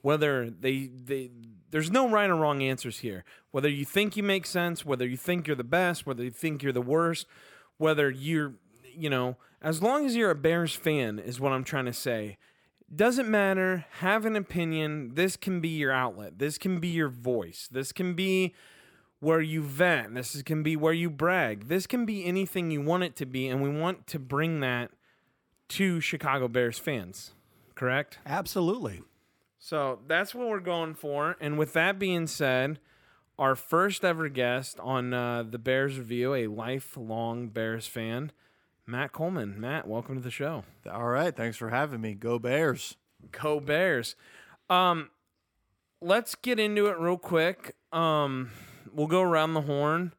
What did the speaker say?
Whether they they there's no right or wrong answers here. Whether you think you make sense, whether you think you're the best, whether you think you're the worst, whether you're you know as long as you're a bears fan is what i'm trying to say doesn't matter have an opinion this can be your outlet this can be your voice this can be where you vent this can be where you brag this can be anything you want it to be and we want to bring that to chicago bears fans correct absolutely so that's what we're going for and with that being said our first ever guest on uh, the bears review a lifelong bears fan matt coleman matt welcome to the show all right thanks for having me go bears go bears um, let's get into it real quick um, we'll go around the horn